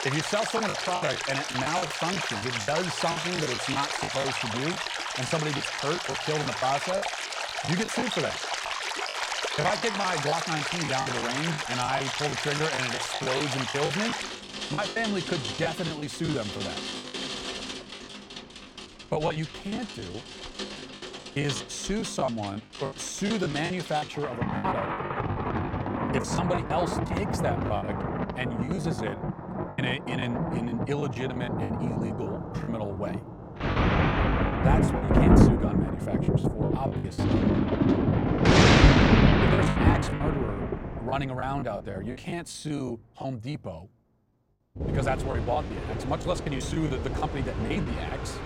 If you sell someone a product and it malfunctions, it does something that it's not supposed to do, and somebody gets hurt or killed in the process, you get sued for that. If I take my Glock 19 down to the range and I pull the trigger and it explodes and kills me, my family could definitely sue them for that. But what you can't do is sue someone or sue the manufacturer of a product if somebody else takes that product and uses it in, a, in, an, in an illegitimate and illegal criminal way. That's what you can't sue gun manufacturers for, obviously. If there's an axe murderer running around out there, you can't sue Home Depot because that's where he bought the axe, much less can you sue the, the company that made the axe.